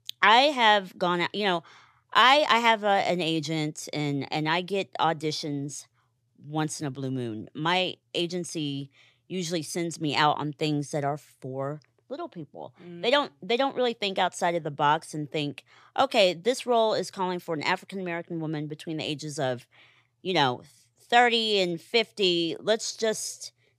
I have gone, out, you know, I I have a, an agent and and I get auditions once in a blue moon. My agency usually sends me out on things that are for Little people, mm. they don't they don't really think outside of the box and think, OK, this role is calling for an African-American woman between the ages of, you know, 30 and 50. Let's just